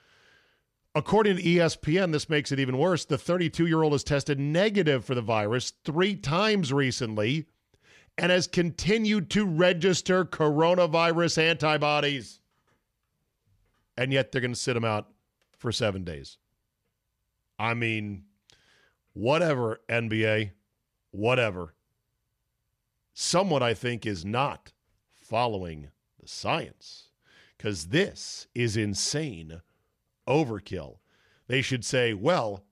according to espn, this makes it even worse. the 32-year-old has tested negative for the virus three times recently and has continued to register coronavirus antibodies. and yet they're going to sit him out for seven days. i mean, whatever nba, whatever. someone, i think, is not following the science. Because this is insane overkill. They should say, well,